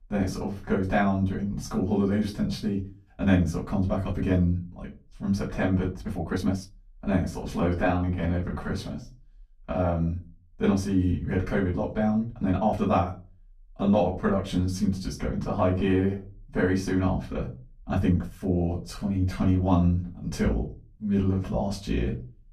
then it sort of goes down during school holidays, potentially, and then it sort of comes back up again, like from September to before Christmas, and then it sort of slows down again over Christmas. Um, then obviously, we had COVID lockdown. And then after that, a lot of productions seem to just go into high gear very soon after, I think for 2021, until middle of last year.